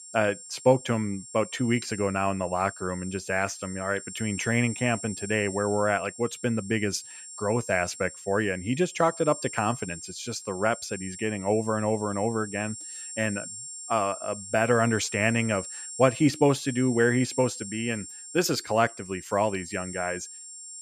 I uh, spoke to him about 2 weeks ago now in the locker room and just asked him all right between training camp and today where we're at like what's been the biggest growth aspect for you and he just chalked it up to confidence it's just the reps that he's getting over and over and over again and a better understanding of what he's supposed to do where he's supposed to be and this is collectively for all these young guys